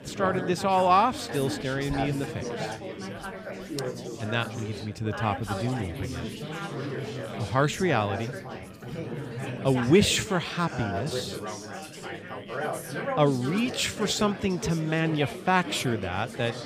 started this all off still staring me in the face and that leads me to the top of the doom loop again a harsh reality a wish for happiness a reach for something to manufacture that that